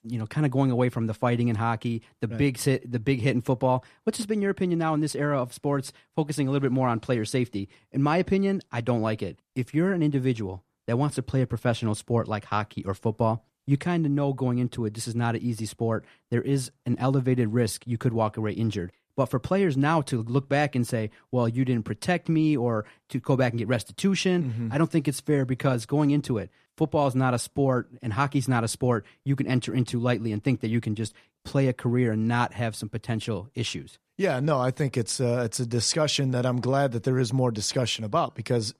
you know kind of going away from the fighting in hockey, the right. big hit the big hit in football. What's just been your opinion now in this era of sports focusing a little bit more on player safety? In my opinion, I don't like it. If you're an individual that wants to play a professional sport like hockey or football, you kind of know going into it this is not an easy sport. there is an elevated risk you could walk away injured but for players now to look back and say well you didn't protect me or to go back and get restitution mm-hmm. i don't think it's fair because going into it football is not a sport and hockey's not a sport you can enter into lightly and think that you can just play a career and not have some potential issues yeah no i think it's a, it's a discussion that i'm glad that there is more discussion about because